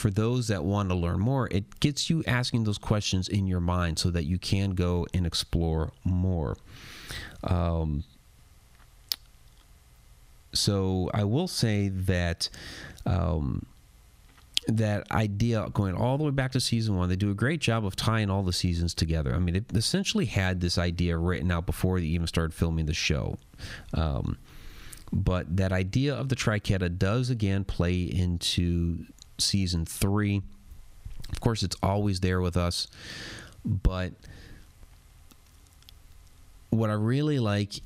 those that want to learn more, it gets you asking those questions in your mind so that you can go and explore more. Um, so, I will say that um, that idea going all the way back to season one, they do a great job of tying all the seasons together. I mean, it essentially had this idea written out before they even started filming the show. Um, but that idea of the Triketa does again play into season three. Of course, it's always there with us. But what I really like